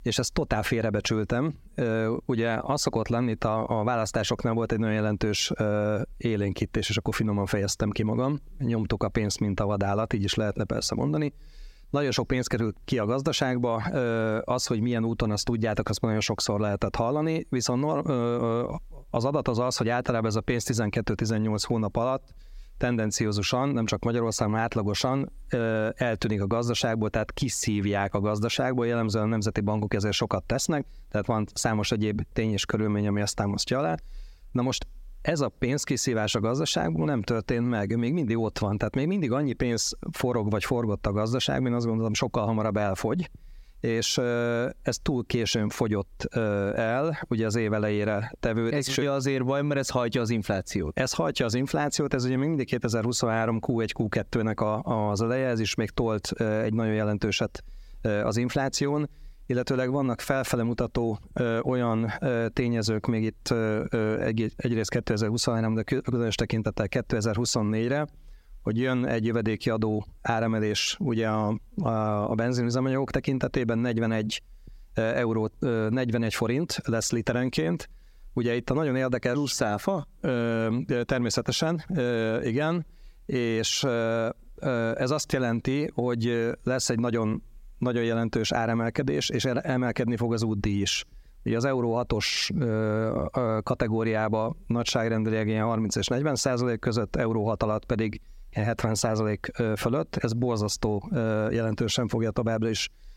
és ezt totál félrebecsültem. Uh, ugye az szokott lenni, itt a, a választásoknál volt egy nagyon jelentős uh, élénkítés, és akkor finoman fejeztem ki magam. Nyomtuk a pénz mint a vadállat, így is lehetne persze mondani. Nagyon sok pénz kerül ki a gazdaságba, az, hogy milyen úton azt tudjátok, azt nagyon sokszor lehetett hallani, viszont az adat az az, hogy általában ez a pénz 12-18 hónap alatt tendenciózusan, nem csak Magyarországon, átlagosan eltűnik a gazdaságból, tehát kiszívják a gazdaságból, jellemzően a nemzeti bankok ezért sokat tesznek, tehát van számos egyéb tény és körülmény, ami ezt támasztja alá. Na most ez a pénzkiszívás a gazdaságból nem történt meg, még mindig ott van, tehát még mindig annyi pénz forog vagy forgott a gazdaság, mint azt gondolom, sokkal hamarabb elfogy, és uh, ez túl későn fogyott uh, el, ugye az évelejére tevő. Ez ugye azért baj, mert ez hajtja az inflációt. Ez hajtja az inflációt, ez ugye még mindig 2023 Q1-Q2-nek az eleje, ez is még tolt uh, egy nagyon jelentőset uh, az infláción illetőleg vannak felfelemutató mutató ö, olyan ö, tényezők, még itt ö, egy, egyrészt 2023 nem de különös tekintettel 2024-re, hogy jön egy jövedéki adó áremelés, ugye a, a, a benzinüzemanyagok tekintetében 41 euró e, e, 41 forint lesz literenként. Ugye itt a nagyon érdekes száfa, természetesen, ö, igen, és ö, ez azt jelenti, hogy lesz egy nagyon nagyon jelentős áremelkedés, és emelkedni fog az útdíj is. Ugye az euró 6-os kategóriában 30 és 40 százalék között, euró 6 alatt pedig 70 százalék fölött. Ez borzasztó, jelentősen fogja továbbra is